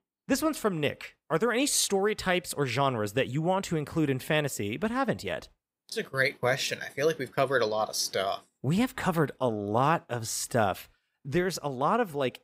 This one's from Nick. Are there any story types or genres that you want to include in fantasy but haven't yet? it's a great question. I feel like we've covered a lot of stuff we have covered a lot of stuff there's a lot of like